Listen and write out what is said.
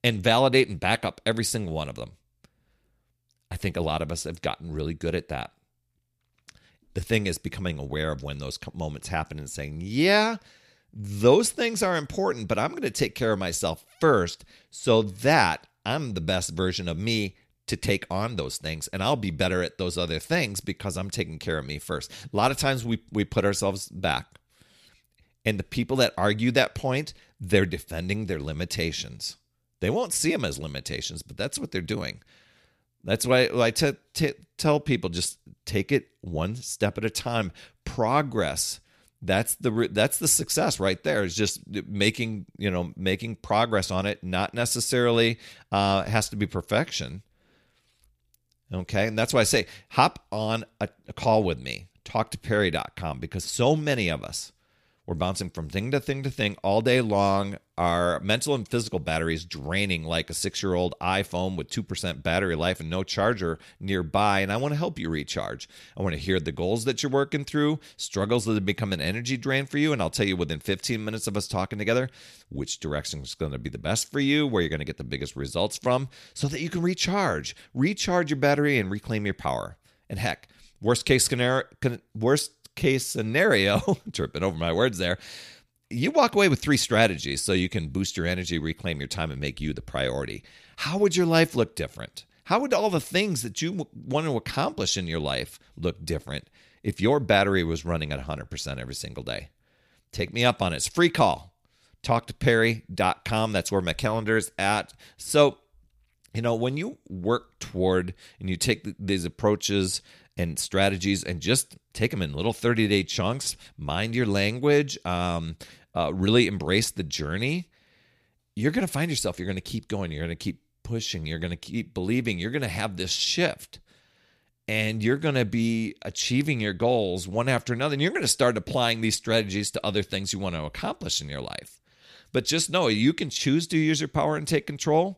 and validate and back up every single one of them i think a lot of us have gotten really good at that the thing is becoming aware of when those moments happen and saying yeah those things are important, but I'm going to take care of myself first so that I'm the best version of me to take on those things and I'll be better at those other things because I'm taking care of me first. A lot of times we, we put ourselves back. And the people that argue that point, they're defending their limitations. They won't see them as limitations, but that's what they're doing. That's why I tell people just take it one step at a time. Progress that's the that's the success right there is just making you know making progress on it not necessarily uh it has to be perfection okay and that's why I say hop on a call with me talk to perry.com because so many of us, we're bouncing from thing to thing to thing all day long our mental and physical batteries draining like a 6-year-old iphone with 2% battery life and no charger nearby and i want to help you recharge i want to hear the goals that you're working through struggles that have become an energy drain for you and i'll tell you within 15 minutes of us talking together which direction is going to be the best for you where you're going to get the biggest results from so that you can recharge recharge your battery and reclaim your power and heck worst case scenario worst case scenario tripping over my words there you walk away with three strategies so you can boost your energy reclaim your time and make you the priority how would your life look different how would all the things that you want to accomplish in your life look different if your battery was running at 100% every single day take me up on it. it's a free call talk to that's where my calendar is at so you know when you work toward and you take these approaches and strategies, and just take them in little 30 day chunks, mind your language, um, uh, really embrace the journey. You're going to find yourself, you're going to keep going, you're going to keep pushing, you're going to keep believing, you're going to have this shift, and you're going to be achieving your goals one after another. And you're going to start applying these strategies to other things you want to accomplish in your life. But just know you can choose to use your power and take control,